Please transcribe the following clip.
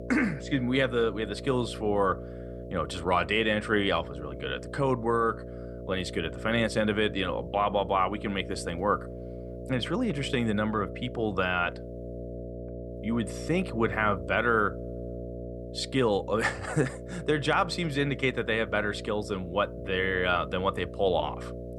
Excuse me, we have the we have the skills for you know just raw data entry. Alpha's really good at the code work. Lenny's good at the finance end of it, you know, blah, blah, blah. We can make this thing work. And it's really interesting the number of people that. You would think would have better skill. Their job seems to indicate that they have better skills than what they are uh, than what they pull off,